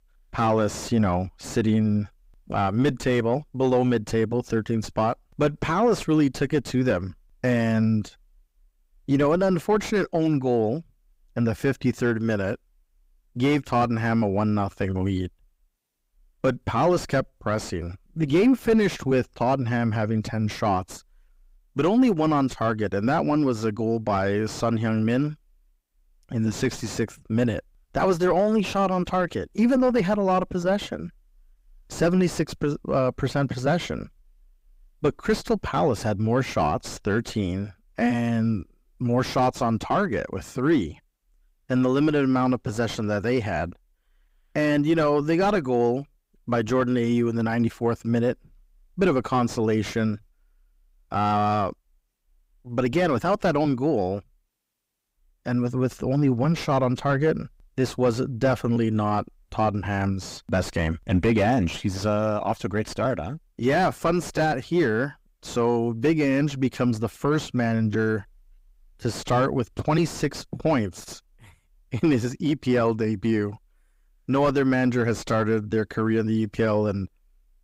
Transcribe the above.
Palace, you know, sitting uh, mid-table, below mid-table, thirteenth spot, but Palace really took it to them, and you know, an unfortunate own goal in the fifty-third minute gave Tottenham a one-nothing lead. But Palace kept pressing. The game finished with Tottenham having 10 shots, but only one on target. And that one was a goal by Sun heung min in the 66th minute. That was their only shot on target, even though they had a lot of possession, 76% possession. But Crystal Palace had more shots, 13, and more shots on target with three than the limited amount of possession that they had. And, you know, they got a goal. By Jordan AU in the 94th minute. Bit of a consolation. Uh, but again, without that own goal and with, with only one shot on target, this was definitely not Tottenham's best game. And Big Ange, he's uh, off to a great start, huh? Yeah, fun stat here. So Big Ange becomes the first manager to start with 26 points in his EPL debut. No other manager has started their career in the EPL and